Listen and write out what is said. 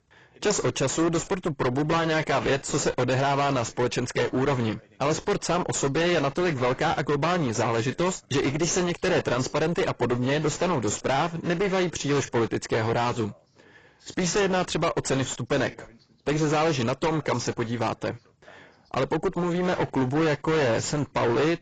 Čas od času do sportu probublá nějaká věc, co se odehrává na společenské úrovni. Ale sport sám o sobě je natolik velká a globální záležitost, že i když se některé transparenty a podobně dostanou do zpráv, nebývají příliš politického rázu. Spíš se jedná třeba o ceny vstupenek. Takže záleží na tom, kam se podíváte. Ale pokud mluvíme o klubu, jako je St. Pauli,